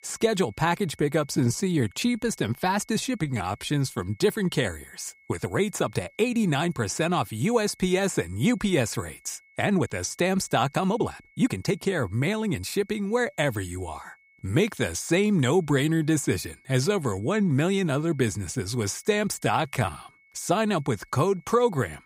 Schedule package pickups and see your cheapest and fastest shipping options from different carriers. With rates up to 89% off USPS and UPS rates. And with the Stamps.com mobile app, you can take care of mailing and shipping wherever you are. Make the same no brainer decision as over 1 million other businesses with Stamps.com. Sign up with Code Program